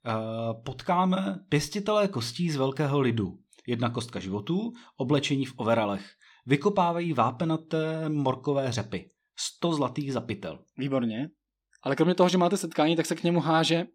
uh, potkáme pěstitelé kostí z Velkého lidu. Jedna kostka životů, oblečení v overalech, vykopávají vápenaté morkové řepy, 100 zlatých zapitel. Výborně. Ale kromě toho, že máte setkání, tak se k němu háže